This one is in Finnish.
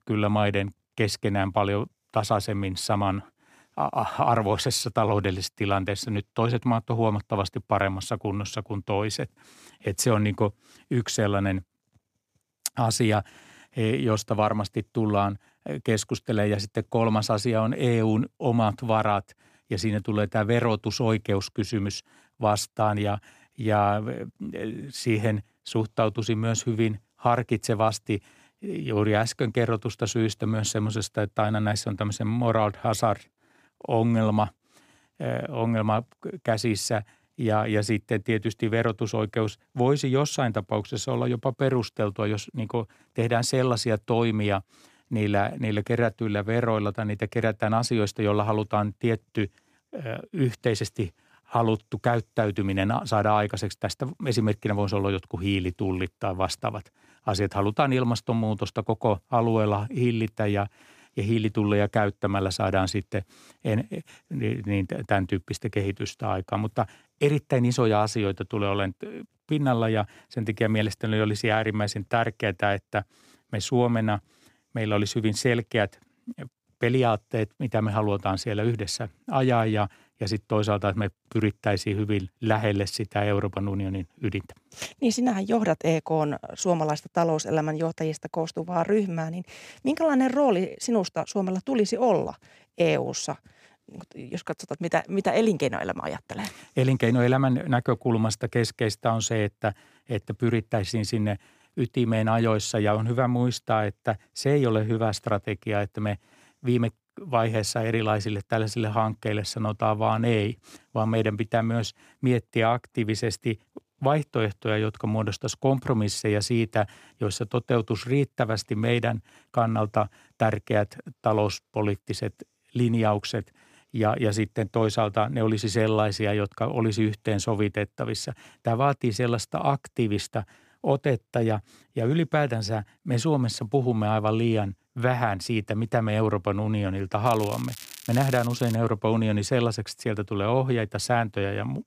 kyllä maiden keskenään paljon tasaisemmin saman arvoisessa taloudellisessa tilanteessa. Nyt toiset maat ovat huomattavasti paremmassa kunnossa kuin toiset. Että se on niin yksi sellainen asia, josta varmasti tullaan keskustelemaan. Ja sitten kolmas asia on EUn omat varat – ja siinä tulee tämä verotusoikeuskysymys vastaan, ja, ja siihen suhtautuisin myös hyvin harkitsevasti – juuri äsken kerrotusta syystä myös semmoisesta, että aina näissä on tämmöisen moral hazard-ongelma äh, ongelma käsissä, ja, – ja sitten tietysti verotusoikeus voisi jossain tapauksessa olla jopa perusteltua, jos niin tehdään sellaisia toimia niillä, – niillä kerättyillä veroilla tai niitä kerätään asioista, joilla halutaan tietty – yhteisesti haluttu käyttäytyminen saada aikaiseksi. Tästä esimerkkinä voisi olla jotkut hiilitullit tai vastaavat asiat. Halutaan ilmastonmuutosta koko alueella hillitä ja hiilitulleja käyttämällä saadaan sitten en, niin, niin, tämän tyyppistä kehitystä aikaa. Mutta erittäin isoja asioita tulee olemaan pinnalla ja sen takia mielestäni olisi äärimmäisen tärkeää, että me Suomena meillä olisi hyvin selkeät – peliaatteet, mitä me halutaan siellä yhdessä ajaa ja, ja sitten toisaalta, että me pyrittäisiin hyvin lähelle sitä Euroopan unionin ydintä. Niin sinähän johdat EK on suomalaista talouselämän johtajista koostuvaa ryhmää, niin minkälainen rooli sinusta Suomella tulisi olla EU:ssa? Jos katsotaan, mitä, mitä elinkeinoelämä ajattelee. Elinkeinoelämän näkökulmasta keskeistä on se, että, että pyrittäisiin sinne ytimeen ajoissa. Ja on hyvä muistaa, että se ei ole hyvä strategia, että me viime vaiheessa erilaisille tällaisille hankkeille, sanotaan vaan ei, vaan meidän pitää myös miettiä aktiivisesti vaihtoehtoja, jotka muodostaisivat kompromisseja siitä, joissa toteutus riittävästi meidän kannalta tärkeät talouspoliittiset linjaukset ja, ja sitten toisaalta ne olisi sellaisia, jotka olisi yhteensovitettavissa. Tämä vaatii sellaista aktiivista otetta ja, ja ylipäätänsä me Suomessa puhumme aivan liian vähän siitä, mitä me Euroopan unionilta haluamme. Me nähdään usein Euroopan unioni sellaiseksi, että sieltä tulee ohjeita, sääntöjä ja